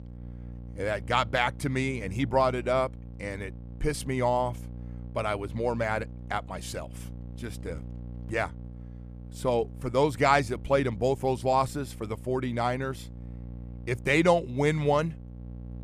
that got back to me, and he brought it up, and it pissed me off, but I was more mad at myself. Just, a, yeah. So for those guys that played in both those losses for the 49ers, if they don't win one,